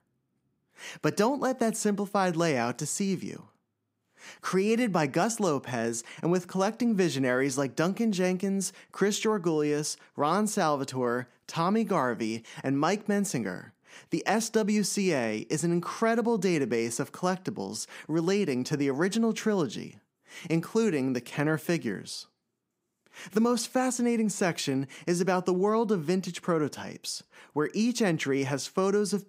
But don't let that simplified layout deceive you. Created by Gus Lopez and with collecting visionaries like Duncan Jenkins, Chris Jorgulius, Ron Salvatore, Tommy Garvey, and Mike Mensinger, the SWCA is an incredible database of collectibles relating to the original trilogy, including the Kenner figures. The most fascinating section is about the world of vintage prototypes, where each entry has photos of